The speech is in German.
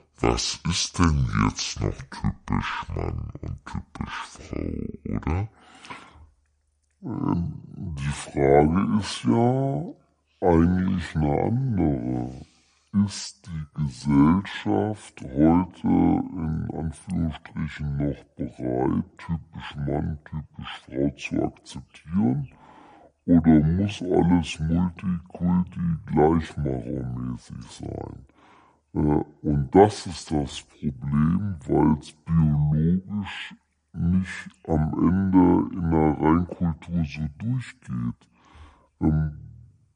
was ist denn jetzt noch typisch Mann und typisch Frau, oder? Die Frage ist ja eigentlich eine andere ist die gesellschaft heute in anführungsstrichen noch bereit typisch mann typisch frau zu akzeptieren oder muss alles multikulti gleichmachermäßig sein? und das ist das problem, weil es biologisch nicht am ende in der reinkultur so durchgeht.